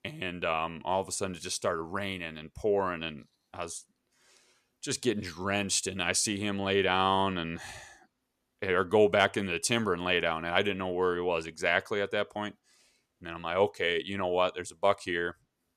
and um, all of a sudden it just started raining and pouring, and I was just getting drenched. And I see him lay down and or go back into the timber and lay down, and I didn't know where he was exactly at that point. And then I'm like, okay, you know what? There's a buck here.